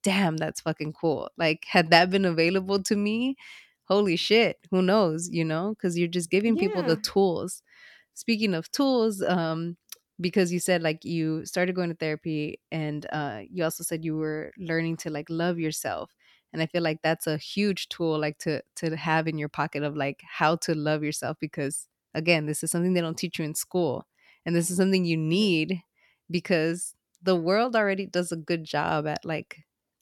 Damn, that's fucking cool. Like had that been available to me. Holy shit. Who knows, you know, cuz you're just giving yeah. people the tools. Speaking of tools, um because you said like you started going to therapy and uh you also said you were learning to like love yourself. And I feel like that's a huge tool like to to have in your pocket of like how to love yourself because again, this is something they don't teach you in school. And this is something you need because the world already does a good job at like